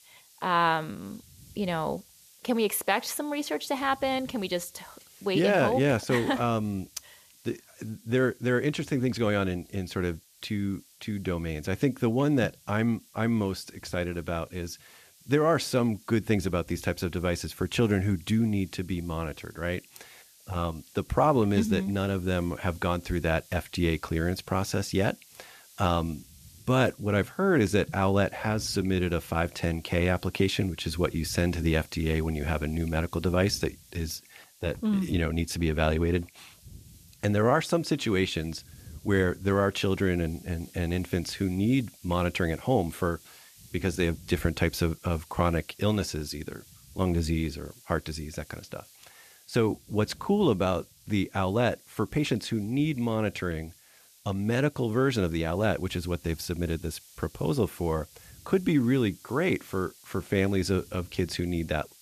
you know can we expect some research to happen can we just wait yeah and hope? yeah so um, the, there there are interesting things going on in in sort of two two domains i think the one that i'm i'm most excited about is there are some good things about these types of devices for children who do need to be monitored, right? Um, the problem is mm-hmm. that none of them have gone through that FDA clearance process yet. Um but what I've heard is that Owlet has submitted a 510k application, which is what you send to the FDA when you have a new medical device that is that mm. you know needs to be evaluated. And there are some situations where there are children and and, and infants who need monitoring at home for because they have different types of, of chronic illnesses, either lung disease or heart disease, that kind of stuff. So, what's cool about the outlet for patients who need monitoring a medical version of the outlet, which is what they've submitted this proposal for could be really great for, for families of, of kids who need that,